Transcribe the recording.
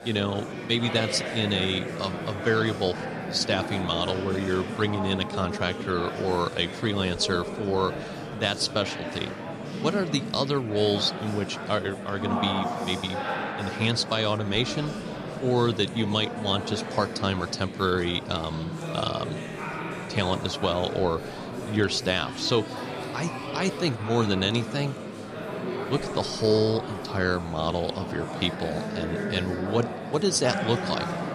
you know, maybe that's in a, a, a variable. Staffing model where you're bringing in a contractor or a freelancer for that specialty. What are the other roles in which are, are going to be maybe enhanced by automation, or that you might want just part time or temporary um, um, talent as well, or your staff? So, I I think more than anything, look at the whole entire model of your people and and what what does that look like?